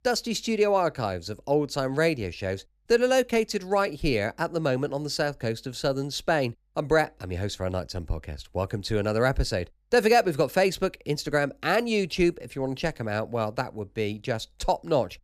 dusty studio archives of old time radio shows that are located right here at the moment on the south coast of southern Spain. I'm Brett, I'm your host for our Nighttime Podcast. Welcome to another episode. Don't forget, we've got Facebook, Instagram, and YouTube. If you want to check them out, well, that would be just top notch.